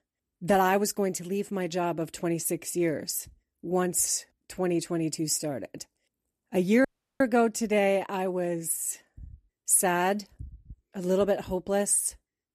that I was going to leave my job of 26 years once 2022 started. A year ago today, I was sad, a little bit hopeless.